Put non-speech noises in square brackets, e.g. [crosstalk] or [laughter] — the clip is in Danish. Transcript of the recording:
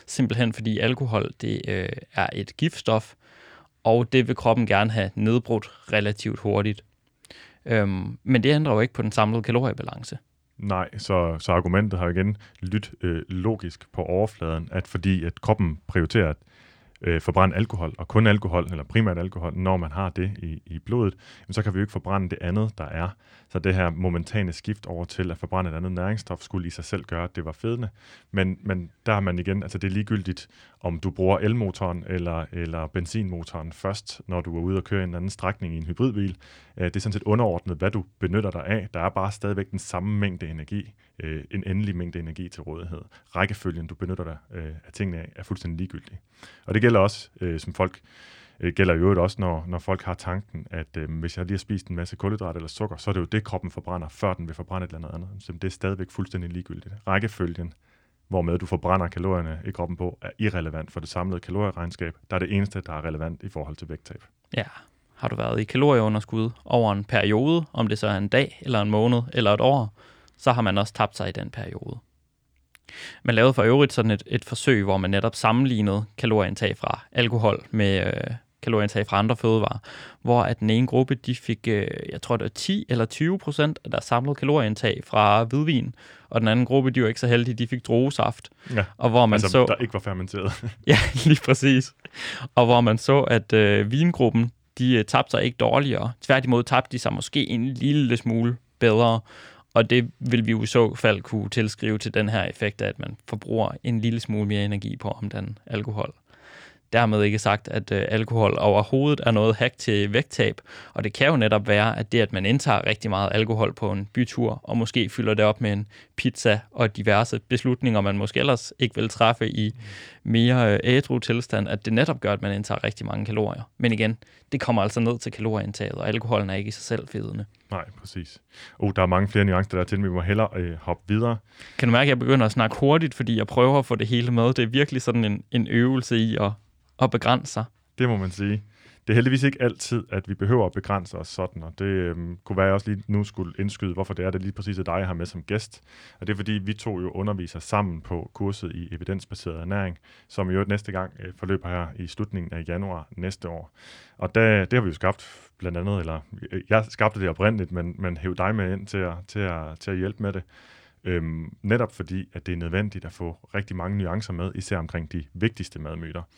simpelthen fordi alkohol det øh, er et giftstof, og det vil kroppen gerne have nedbrudt relativt hurtigt. Øhm, men det ændrer jo ikke på den samlede kaloriebalance. Nej, så, så argumentet har jo igen lyttet øh, logisk på overfladen, at fordi at kroppen prioriterer at øh, forbrænde alkohol, og kun alkohol, eller primært alkohol, når man har det i, i blodet, så kan vi jo ikke forbrænde det andet, der er. Så det her momentane skift over til at forbrænde et andet næringsstof skulle i sig selv gøre, at det var fedende. Men, men der har man igen, altså det er ligegyldigt. Om du bruger elmotoren eller, eller benzinmotoren først, når du er ude og køre en anden strækning i en hybridbil, det er sådan set underordnet, hvad du benytter dig af. Der er bare stadigvæk den samme mængde energi, en endelig mængde energi til rådighed. Rækkefølgen, du benytter dig af tingene af, er fuldstændig ligegyldig. Og det gælder også, som folk gælder i også, når, når folk har tanken, at hvis jeg lige har spist en masse kulhydrat eller sukker, så er det jo det, kroppen forbrænder, før den vil forbrænde et eller andet. Så det er stadigvæk fuldstændig ligegyldigt. Rækkefølgen hvormed du forbrænder kalorierne i kroppen på, er irrelevant for det samlede kalorieregnskab, der er det eneste, der er relevant i forhold til vægttab. Ja, har du været i kalorieunderskud over en periode, om det så er en dag, eller en måned, eller et år, så har man også tabt sig i den periode. Man lavede for øvrigt sådan et, et forsøg, hvor man netop sammenlignede kalorieindtag fra alkohol med. Øh, kalorientag fra andre fødevarer, hvor at den ene gruppe de fik, jeg tror det er 10 eller 20 procent af deres samlede kalorientag fra hvidvin, og den anden gruppe, de var ikke så heldige, de fik drogesaft. Ja, og hvor man altså, så der ikke var fermenteret. [laughs] ja, lige præcis. Og hvor man så, at øh, vingruppen, de tabte sig ikke dårligere. Tværtimod tabte de sig måske en lille smule bedre. Og det vil vi jo i så fald kunne tilskrive til den her effekt, af, at man forbruger en lille smule mere energi på om den alkohol. Dermed ikke sagt, at alkohol overhovedet er noget hak til vægttab. Og det kan jo netop være, at det at man indtager rigtig meget alkohol på en bytur, og måske fylder det op med en pizza og diverse beslutninger, man måske ellers ikke vil træffe i mere ædru tilstand, at det netop gør, at man indtager rigtig mange kalorier. Men igen, det kommer altså ned til kalorientaget, og alkoholen er ikke i sig selv fedende. Nej, præcis. Oh, der er mange flere nuancer der er til men vi må hellere øh, hoppe videre. Kan du mærke, at jeg begynder at snakke hurtigt, fordi jeg prøver at få det hele med? Det er virkelig sådan en, en øvelse i at. Og begrænse Det må man sige. Det er heldigvis ikke altid, at vi behøver at begrænse os sådan, og det øh, kunne være, at jeg også lige nu skulle indskyde, hvorfor det er det lige præcis, at dig her med som gæst. Og det er, fordi vi tog jo underviser sammen på kurset i evidensbaseret ernæring, som jo næste gang forløber her i slutningen af januar næste år. Og det, det har vi jo skabt blandt andet, eller jeg skabte det oprindeligt, men, men hæv dig med ind til at, til at, til at hjælpe med det. Øhm, netop fordi, at det er nødvendigt at få rigtig mange nuancer med, især omkring de vigtigste madmyter.